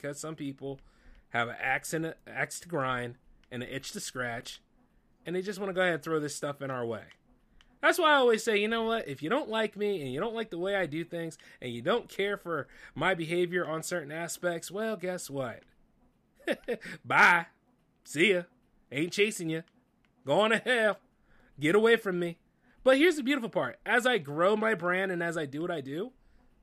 some people have an axe, and a, an axe to grind and an itch to scratch and they just want to go ahead and throw this stuff in our way that's why I always say, you know what? If you don't like me and you don't like the way I do things and you don't care for my behavior on certain aspects, well, guess what? Bye. See ya. Ain't chasing ya. Go on to hell. Get away from me. But here's the beautiful part. As I grow my brand and as I do what I do,